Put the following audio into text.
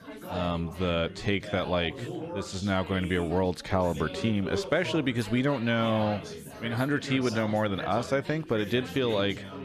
um, the take that like this is now going to be a world's caliber team, especially because we don't know. I mean, hundred T would know more than us, I think. But it did feel like